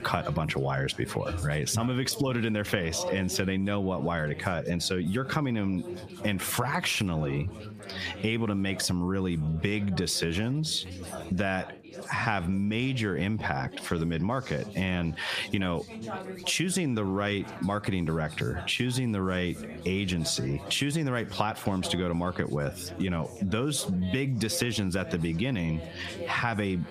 cut a bunch of wires before, right? Some have exploded in their face, and so they know what wire to cut. And so you're coming in and fractionally able to make some really big decisions that have major impact for the mid market and you know choosing the right marketing director choosing the right agency choosing the right platforms to go to market with you know those big decisions at the beginning have a